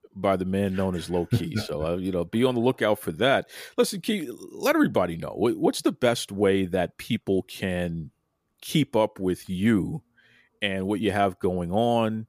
by the man known as Low Key, so uh, you know, be on the lookout for that. Listen, Key, let everybody know what's the best way that people can keep up with you and what you have going on,